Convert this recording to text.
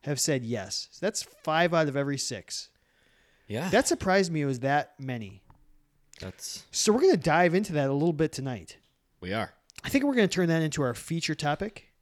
have said yes. So that's five out of every six. Yeah. That surprised me. It was that many. That's... So we're going to dive into that a little bit tonight. We are. I think we're going to turn that into our feature topic